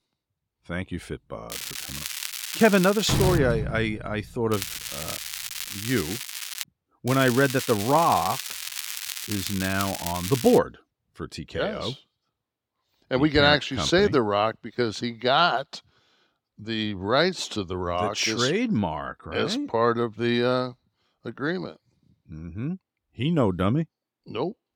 Thank you, Fitbod, for coming up. Kevin, another story I, I, I thought of uh, you, when I read that The Rock is now on the board for TKO. Yes. And the we can Max actually say The Rock because he got... The rights to the rock, the trademark, As, right? as part of the uh, agreement, Mm-hmm. he know dummy.